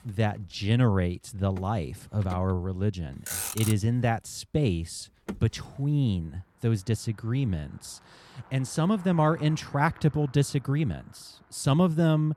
that generates the life of our religion. It is in that space between those disagreements. And some of them are intractable disagreements. Some of them